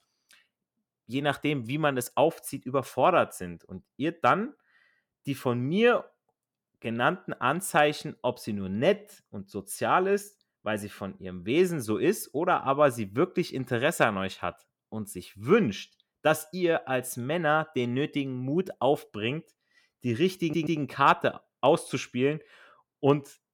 je nachdem, wie man es aufzieht, überfordert sind. Und ihr dann, die von mir... Genannten Anzeichen, ob sie nur nett und sozial ist, weil sie von ihrem Wesen so ist, oder aber sie wirklich Interesse an euch hat und sich wünscht, dass ihr als Männer den nötigen Mut aufbringt, die richtigen Karte auszuspielen und